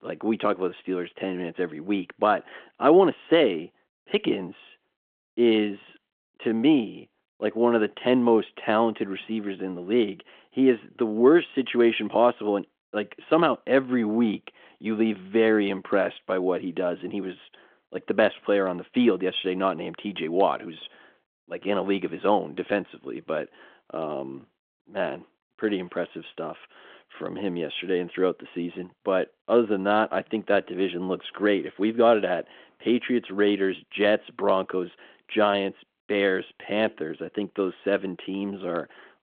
like we talk about the Steelers ten minutes every week, but I want to say Pickens is to me. Like one of the 10 most talented receivers in the league. He is the worst situation possible. And like, somehow every week you leave very impressed by what he does. And he was like the best player on the field yesterday, not named TJ Watt, who's like in a league of his own defensively. But um, man, pretty impressive stuff from him yesterday and throughout the season. But other than that, I think that division looks great. If we've got it at Patriots, Raiders, Jets, Broncos, Giants, bears panthers i think those seven teams are